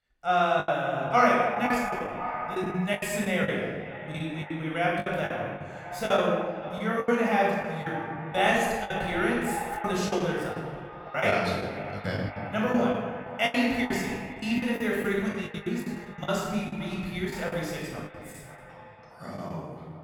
all right. Next one. The next scenario. We we we wrapped up that one. So you're going to have your best appearance from the shoulders up. All right. Got you. Okay. Number one, any piercing, even if they're frequently used, must be re-pierced every six months. Oh, bro. Uh,